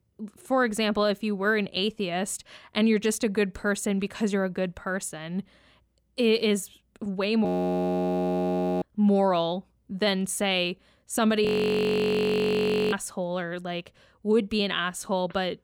for example, if you were an atheist and you're just a good person because you're a good person, it is way more moral than, say, somebody asshole or like would be an asshole, but